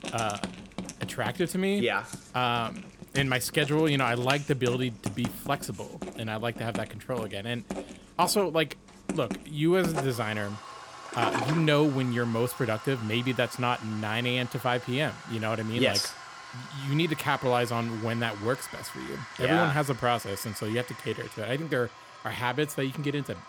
attractive to me yeah um in my schedule you know i like the ability to be flexible and i like to have that control again and also like look you as a designer uh, you know when you're most productive maybe that's not 9 a.m to 5 p.m you know what i mean yes. like you need to capitalize on when that works best for you everyone yeah. has a process and so you have to cater to it i think there are habits that you can get into